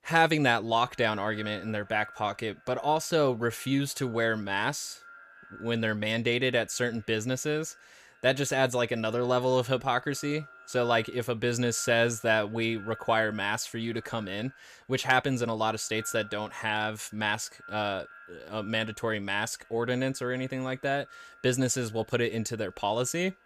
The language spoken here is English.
having that lockdown argument in their back pocket but also refuse to wear masks when they're mandated at certain businesses, that just adds like another level of hypocrisy so like if a business says that we require masks for you to come in which happens in a lot of states that don't have mask uh, a mandatory mask ordinance or anything like that businesses will put it into their policy